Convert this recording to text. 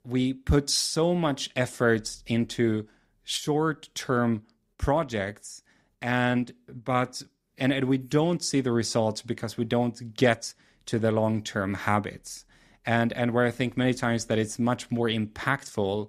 we put so much effort into short-term projects and but and we don't see the results because we don't get to the long-term habits. And and where I think many times that it's much more impactful